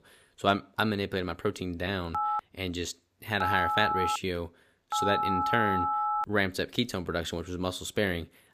So I'm, I manipulated my protein down and just had a higher fat ratio. So that in turn ramped up ketone production, which was muscle sparing.